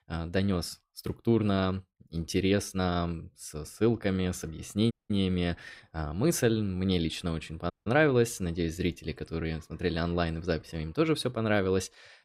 донес структурно, интересно, с ссылками, с объяснениями. Мысль мне лично очень понравилась. Надеюсь, зрители, которые смотрели онлайн и в записи, им тоже все